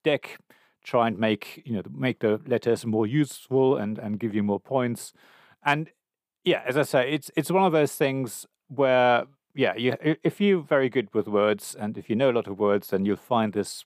deck, try and make you know make the letters more useful and, and give you more points. And yeah, as I say, it's it's one of those things where yeah, you if you're very good with words and if you know a lot of words, then you'll find this